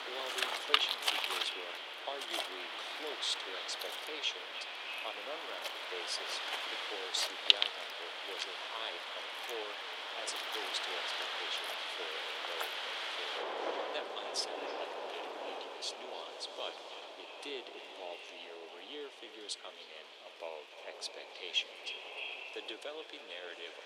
While the inflation figures were arguably close to expectations, on an unrounded basis, the core CPI number was a high 0.4 as opposed to expectations for a low 0.4. That might sound like a bit of needless nuance, but it did involve the year over year figures coming in above expectations. The developing narrative